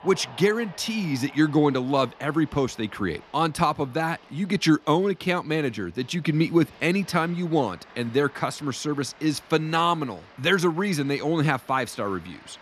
which guarantees that you're going to love every post they create. On top of that, you get your own account manager that you can meet with anytime you want, and their customer service is phenomenal. There's a reason they only have five star reviews.